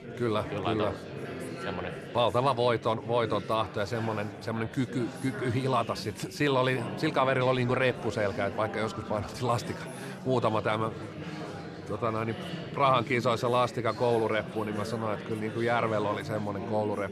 Kyllä, jollain kyllä. Tavalla, että, että, että, että Valtava voiton, voiton tahto ja semmoinen, semmoinen kyky, kyky hilata sitten. Silloin oli, sillä kaverilla oli niin reppuselkä, että vaikka joskus painotti lastika muutama tämän, tota noin rahan kisoissa lastika koulureppu, niin mä sanoin, että kyllä niin järvellä oli semmoinen